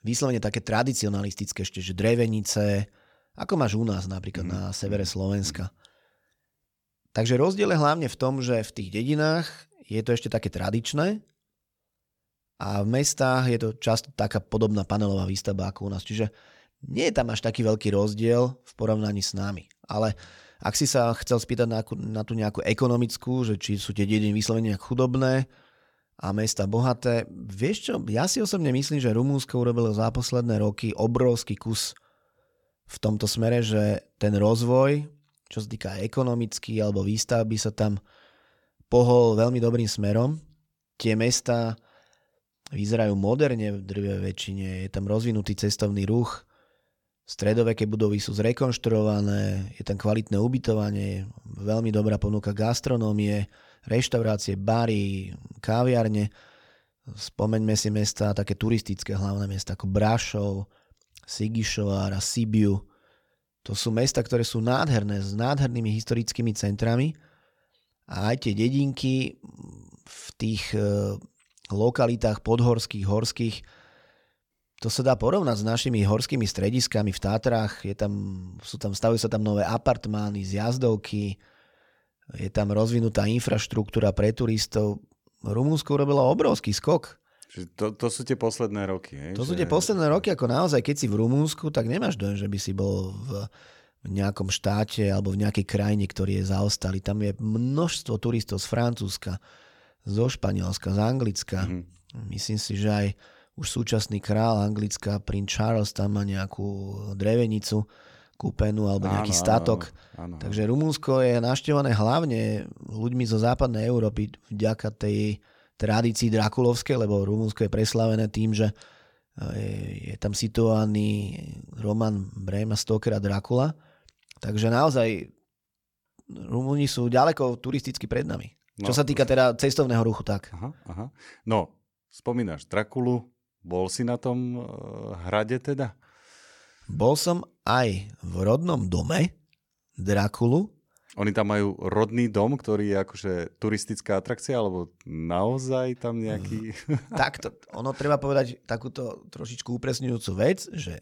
vyslovene také tradicionalistické, ešte že drevenice, ako máš u nás napríklad mm-hmm. na severe Slovenska. Takže rozdiel je hlavne v tom, že v tých dedinách... Je to ešte také tradičné a v mestách je to často taká podobná panelová výstava ako u nás. Čiže nie je tam až taký veľký rozdiel v porovnaní s nami. Ale ak si sa chcel spýtať na, na tú nejakú ekonomickú, že či sú tie dediny vyslovene nejak chudobné a mesta bohaté, vieš čo? Ja si osobne myslím, že Rumúnsko urobilo za posledné roky obrovský kus v tomto smere, že ten rozvoj, čo sa týka ekonomicky alebo výstavby sa tam pohol veľmi dobrým smerom. Tie mesta vyzerajú moderne v drve väčšine. Je tam rozvinutý cestovný ruch. Stredoveké budovy sú zrekonštruované. Je tam kvalitné ubytovanie. Veľmi dobrá ponuka gastronómie, reštaurácie, bary, kaviarne. Spomeňme si mesta, také turistické hlavné mesta ako Brašov, Sigišovár a Sibiu. To sú mesta, ktoré sú nádherné, s nádhernými historickými centrami. A aj tie dedinky v tých lokalitách podhorských, horských, to sa dá porovnať s našimi horskými strediskami v Tátrach. Je tam, sú tam, stavujú sa tam nové apartmány, zjazdovky, je tam rozvinutá infraštruktúra pre turistov. Rumúnsko urobilo obrovský skok. To, to sú tie posledné roky. Hej, to že... sú tie posledné roky, ako naozaj, keď si v Rumúnsku, tak nemáš dojem, že by si bol v v nejakom štáte alebo v nejakej krajine, ktorý je zaostali. Tam je množstvo turistov z Francúzska, zo Španielska, z Anglicka. Mm-hmm. Myslím si, že aj už súčasný král Anglická, prin Charles, tam má nejakú drevenicu kúpenú alebo nejaký áno, statok. Áno, áno. Takže Rumúnsko je našťované hlavne ľuďmi zo západnej Európy vďaka tej tradícii drakulovskej, lebo Rumúnsko je preslavené tým, že je tam situovaný Roman Brema Stoker Drakula. Takže naozaj, Rumúni sú ďaleko turisticky pred nami. Čo no, sa týka teda cestovného ruchu, tak. Aha, aha. No, spomínaš Drakulu, bol si na tom e, hrade teda? Bol som aj v rodnom dome Drakulu. Oni tam majú rodný dom, ktorý je akože turistická atrakcia alebo naozaj tam nejaký... Tak to, ono treba povedať takúto trošičku upresňujúcu vec, že